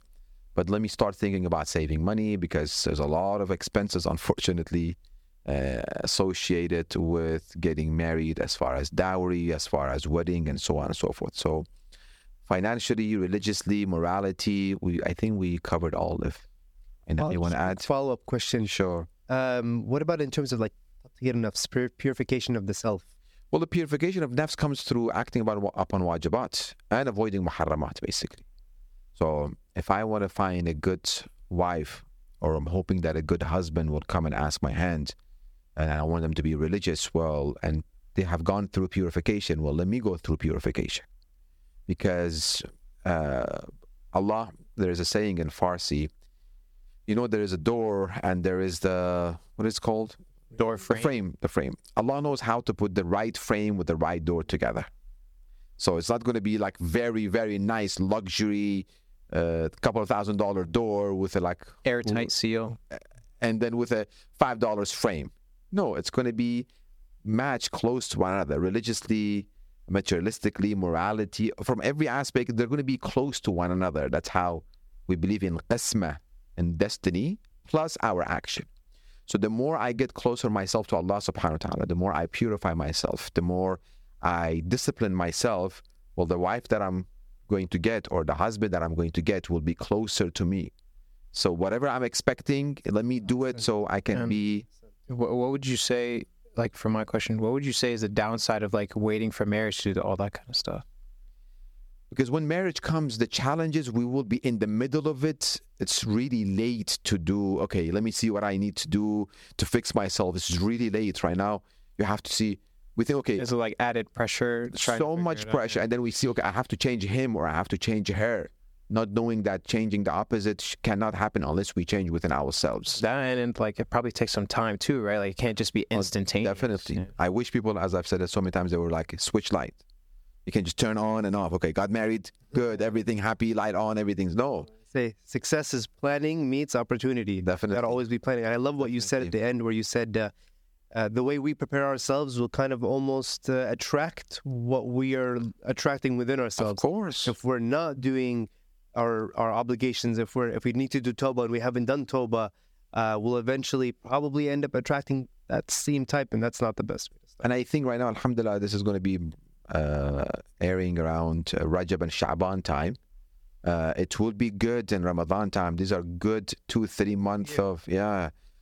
But let me start thinking about saving money because there's a lot of expenses, unfortunately, uh, associated with getting married, as far as dowry, as far as wedding, and so on and so forth. So, financially, religiously, morality—we I think we covered all. If and you want to add a follow-up question, sure. Um, what about in terms of like to get enough purification of the self? Well, the purification of nafs comes through acting upon wajabat and avoiding muharramat, basically. So if i want to find a good wife or i'm hoping that a good husband will come and ask my hand and i want them to be religious well and they have gone through purification well let me go through purification because uh, allah there is a saying in farsi you know there is a door and there is the what is it called door frame. The, frame the frame allah knows how to put the right frame with the right door together so it's not going to be like very very nice luxury a uh, couple of thousand dollar door with a like airtight ooh, seal, and then with a five dollar frame. No, it's going to be matched close to one another, religiously, materialistically, morality from every aspect, they're going to be close to one another. That's how we believe in qisma and destiny plus our action. So, the more I get closer myself to Allah subhanahu wa ta'ala, the more I purify myself, the more I discipline myself, well, the wife that I'm going to get or the husband that i'm going to get will be closer to me so whatever i'm expecting let me do it so i can and be what would you say like for my question what would you say is the downside of like waiting for marriage to do all that kind of stuff because when marriage comes the challenges we will be in the middle of it it's really late to do okay let me see what i need to do to fix myself this is really late right now you have to see we think, okay, There's like added pressure? So to much it pressure, out. and then we see, okay, I have to change him, or I have to change her, not knowing that changing the opposite cannot happen unless we change within ourselves. That and like it probably takes some time too, right? Like it can't just be instantaneous. Definitely, yeah. I wish people, as I've said it so many times, they were like switch light. You can just turn on and off. Okay, got married, good, everything happy, light on, everything's no. Say success is planning meets opportunity. Definitely, gotta always be planning. And I love what you Definitely. said at the end, where you said. Uh, uh, the way we prepare ourselves will kind of almost uh, attract what we are attracting within ourselves. Of course, if we're not doing our our obligations, if we're if we need to do toba and we haven't done toba, uh, we'll eventually probably end up attracting that same type, and that's not the best. Place. And I think right now, Alhamdulillah, this is going to be uh, airing around Rajab and Sha'ban time. Uh, it will be good in Ramadan time. These are good two three months yeah. of yeah.